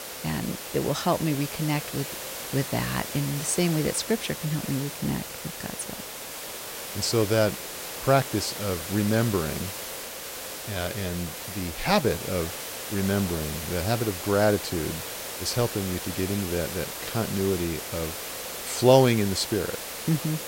and it will help me reconnect with with that in the same way that Scripture can help me reconnect with God's love, and so that. Practice of remembering, uh, and the habit of remembering, the habit of gratitude is helping you to get into that that continuity of flowing in the spirit. Mm-hmm.